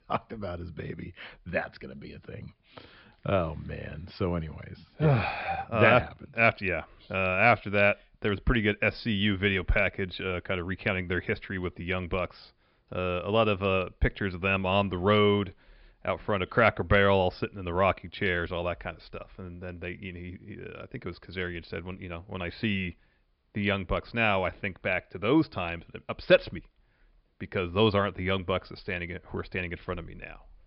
talked about his baby. That's going to be a thing. Oh man! So, anyways, that uh, happened after. Yeah, uh, after that, there was a pretty good SCU video package, uh, kind of recounting their history with the Young Bucks. Uh, a lot of uh, pictures of them on the road, out front of Cracker Barrel, all sitting in the rocky chairs, all that kind of stuff. And then they, you know, he, he, I think it was Kazarian said, when you know, when I see the Young Bucks now, I think back to those times, and it upsets me because those aren't the Young Bucks standing, who are standing in front of me now.